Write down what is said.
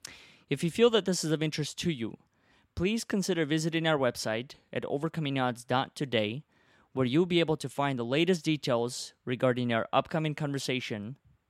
If you feel that this is of interest to you, please consider visiting our website at overcomingodds.today, where you'll be able to find the latest details regarding our upcoming conversation,